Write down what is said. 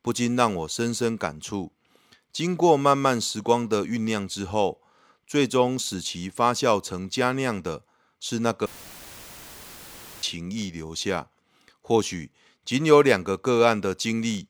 不禁让我深深感触。经过漫漫时光的酝酿之后，最终使其发酵成佳酿的是那个情谊留下。或许。仅有两个个案的经历